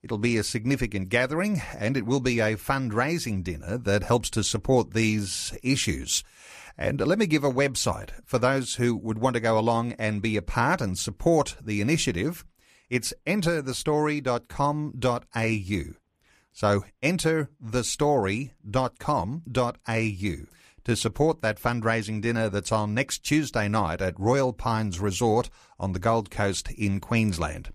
It'll be a significant gathering and it will be a fundraising dinner that helps to support these issues. And let me give a website for those who would want to go along and be a part and support the initiative. It's enterthestory.com.au. So enter the to support that fundraising dinner that's on next Tuesday night at Royal Pines Resort on the Gold Coast in Queensland.